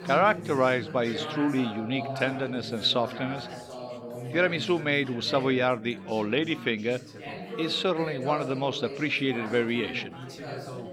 Characterized by its truly unique tenderness and softness, Tiramisu made with Savoyardi or Ladyfinger is certainly one of the most appreciated variation.